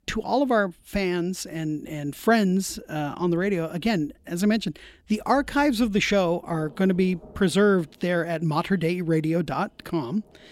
to all of our fans and and friends uh, on the radio, again, as I mentioned, the archives of the show are going to be preserved there at uh